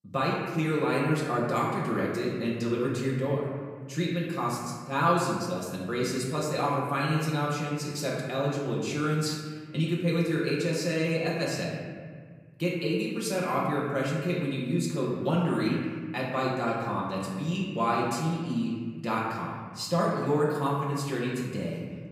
Bite clear liners are doctor directed and delivered to your door. Treatment costs thousands less than braces, plus, they offer financing options, accept eligible insurance, and you could pay with your HSA, FSA. Get 80% off your impression kit when you use code WONDERY at That's BYTE.com. That's B Y T E.com. Start your confidence journey today